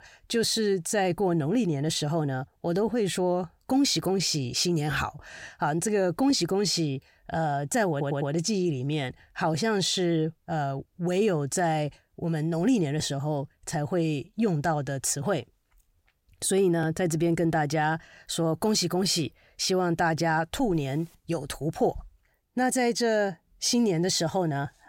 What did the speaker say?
，就是在过农历年的时候呢，我都会说。恭喜恭喜，新年好啊！这个恭喜恭喜，呃，在我的记忆里面，好像是呃唯有在我们农历年的时候才会用到的词汇。所以呢，在这边跟大家说恭喜恭喜，希望大家兔年有突破。那在这新年的时候呢